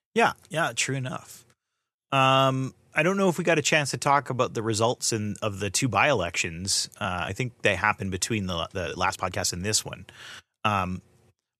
Yeah, yeah, true enough. Um, I don't know if we got a chance to talk about the results in, of the two by elections. Uh, I think they happened between the, the last podcast and this one. Um,